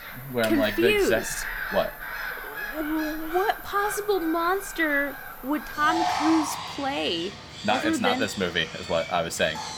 where confused. I'm like confused. Exact- what? What possible monster would Tom Cruise play? Not, it's than- not this movie. Is what I was saying.